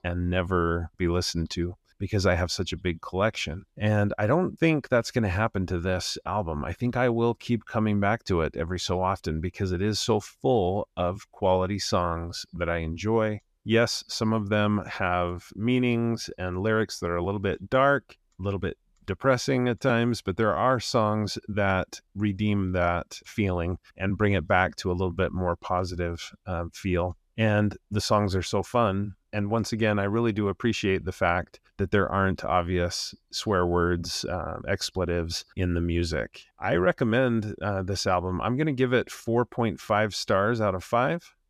and never be listened to because I have such a big collection. And I don't think that's going to happen to this album. I think I will keep coming back to it every so often because it is so full of quality songs that I enjoy. Yes, some of them have meanings and lyrics that are a little bit dark, a little bit depressing at times, but there are songs that redeem that feeling and bring it back to a little bit more positive uh, feel. And the songs are so fun. And once again, I really do appreciate the fact that there aren't obvious swear words, uh, expletives in the music. I recommend uh, this album. I'm going to give it 4.5 stars out of 5